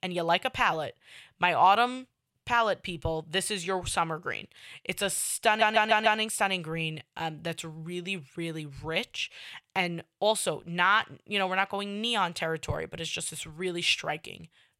and you like a palette, my autumn palette people this is your summer green it's a stunning stunning green um, that's really really rich and also not you know we're not going neon territory but it's just this really striking